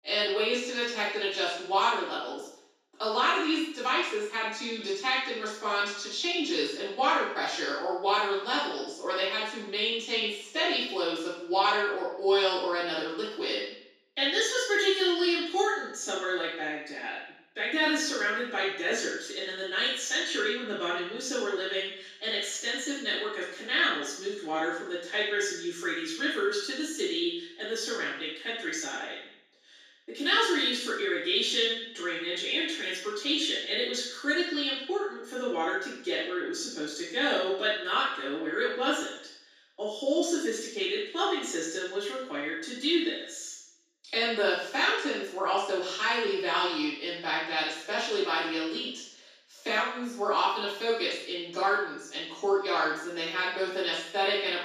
and ways to detect and adjust water levels. A lot of these devices had to detect and respond to changes in water pressure or water levels, or they had to maintain steady flows of water or oil or another liquid. And this was particularly important somewhere like Baghdad. Baghdad is surrounded by desert, and in the 9th century, when the Banu Musa were living, an extensive network of canals moved water from the Tigris and Euphrates rivers to the city and the surrounding countryside. The canals were used for irrigation, drainage, and transportation, and it was critically important for the water to get where it was supposed to go, but not go where it wasn't. A whole sophisticated plumbing system was required to do this. And the fountains were also highly valued in Baghdad, especially by the elite. Fountains were often a focus in gardens and courtyards, and they had both an aesthetic and a